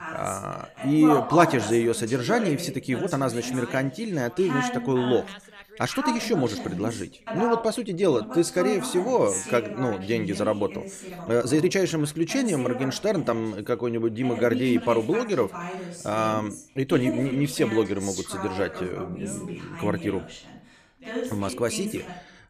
и платишь за ее содержание, и все такие, вот она, значит, меркантильная, а ты, значит, такой лох. А что ты еще можешь предложить? Ну, вот по сути дела, ты, скорее всего, как ну, деньги заработал. Э, за изречайшим исключением Моргенштерн, там какой-нибудь Дима Гордей и пару блогеров, э, и то не, не, не все блогеры могут содержать квартиру в Москва-Сити,